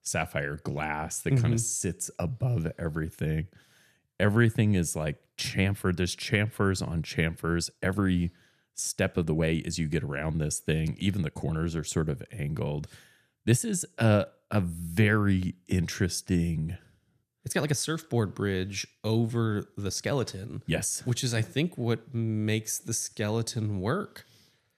sapphire glass that mm-hmm. kind of sits above everything. Everything is like chamfered. There's chamfers on chamfers every step of the way as you get around this thing. Even the corners are sort of angled. This is a a very interesting it's got like a surfboard bridge over the skeleton yes which is i think what makes the skeleton work